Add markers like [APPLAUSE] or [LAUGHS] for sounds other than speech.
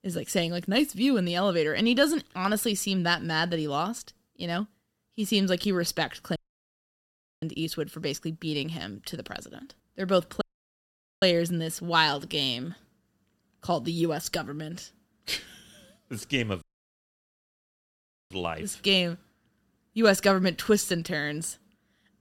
is like saying like nice view in the elevator and he doesn't honestly seem that mad that he lost, you know? He seems like he respects Clint Eastwood for basically beating him to the president. They're both players in this wild game called the US government. [LAUGHS] this game of life. This game. US government twists and turns.